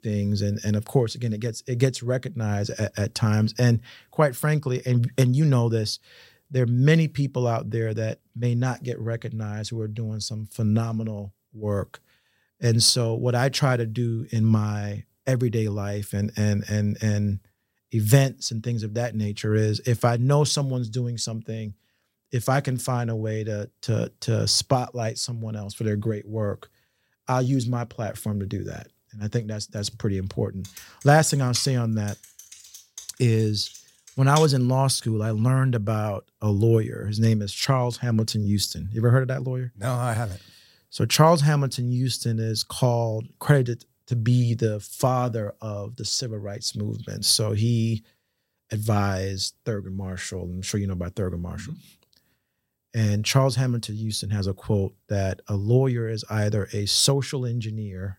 things. And and of course, again, it gets it gets recognized at, at times. And quite frankly, and and you know this, there are many people out there that may not get recognized who are doing some phenomenal work. And so, what I try to do in my everyday life, and and and and events and things of that nature is if i know someone's doing something if i can find a way to to to spotlight someone else for their great work i'll use my platform to do that and i think that's that's pretty important last thing i'll say on that is when i was in law school i learned about a lawyer his name is charles hamilton houston you ever heard of that lawyer no i haven't so charles hamilton houston is called credited to be the father of the civil rights movement, so he advised Thurgood Marshall. I'm sure you know about Thurgood Marshall. Mm-hmm. And Charles Hamilton Houston has a quote that a lawyer is either a social engineer